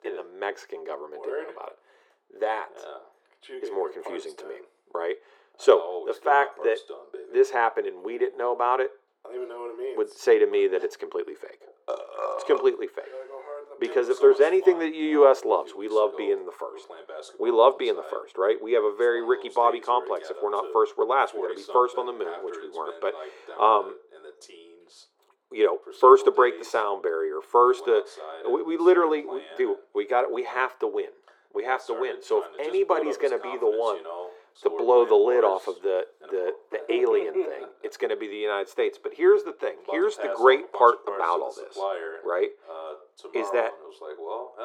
and the Mexican government didn't know about it. That is more confusing to me, right? So the fact that this happened and we didn't know about it would say to me that it's completely fake. It's completely fake. Because if there's anything that U.S. loves, we love being the first we love being the first right we have a very ricky bobby complex if we're not first we're last we got to be first on the moon which we weren't but um you know first to break the sound barrier first to we, we literally we do we got it. we have to win we have to win so if anybody's gonna be the one to blow the lid off of the the the alien thing it's gonna be the united states but here's the thing here's the great part about all this right is that